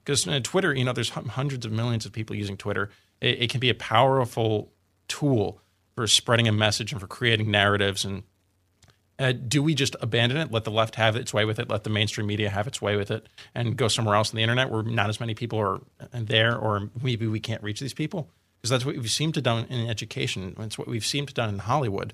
because in uh, twitter you know there's hundreds of millions of people using twitter it-, it can be a powerful tool for spreading a message and for creating narratives and uh, do we just abandon it? Let the left have its way with it. Let the mainstream media have its way with it, and go somewhere else on the internet where not as many people are there, or maybe we can't reach these people because that's what we've seemed to done in education. And it's what we've seemed to done in Hollywood,